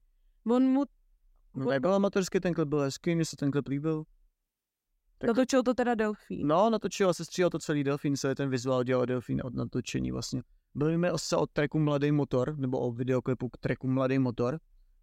On mu... On... No, nebyl amatérský, ten klip byl hezký. Mně se ten klip líbil. Tak... Natočil to teda Delfín. No, natočil se, sestříhal to celý Delfín, se ten vizuál dělal Delfín od natočení vlastně. o se o treku Mladý motor, nebo o videoklipu k tracku Mladý motor,